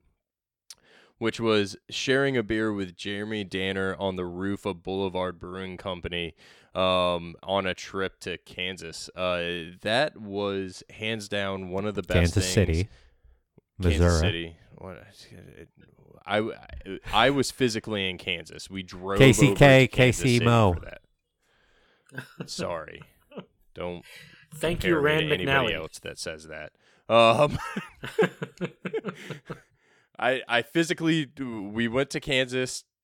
which was sharing a beer with Jeremy Danner on the roof of Boulevard Brewing Company um, on a trip to Kansas. Uh, that was hands down one of the best. Kansas things. City, Kansas Missouri. City. I I was physically in Kansas. We drove KCK mo Sorry, don't. Thank you, me Rand to McNally. that says that. Um, I, I physically we went to Kansas